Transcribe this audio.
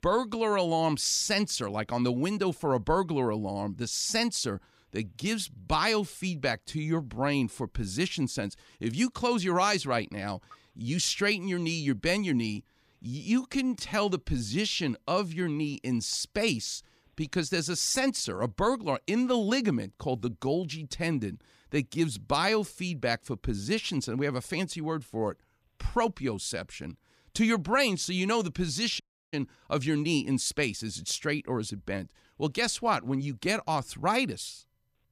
burglar alarm sensor, like on the window for a burglar alarm, the sensor that gives biofeedback to your brain for position sense. If you close your eyes right now, you straighten your knee, you bend your knee, you can tell the position of your knee in space. Because there's a sensor, a burglar in the ligament called the Golgi tendon that gives biofeedback for positions, and we have a fancy word for it, proprioception, to your brain so you know the position of your knee in space. Is it straight or is it bent? Well, guess what? When you get arthritis,